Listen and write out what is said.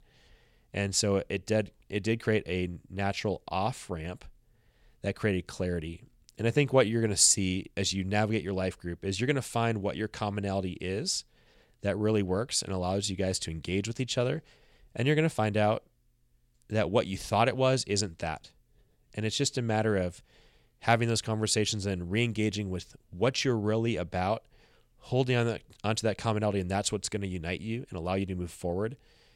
and so it did it did create a natural off ramp that created clarity and I think what you're going to see as you navigate your life group is you're going to find what your commonality is that really works and allows you guys to engage with each other, and you're going to find out that what you thought it was isn't that, and it's just a matter of having those conversations and re-engaging with what you're really about, holding on the, onto that commonality, and that's what's going to unite you and allow you to move forward,